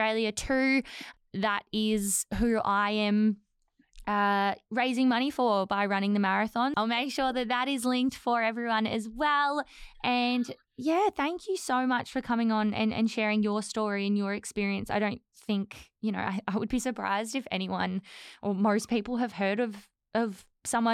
too that is who i am uh raising money for by running the marathon i'll make sure that that is linked for everyone as well and yeah thank you so much for coming on and, and sharing your story and your experience i don't think you know I, I would be surprised if anyone or most people have heard of of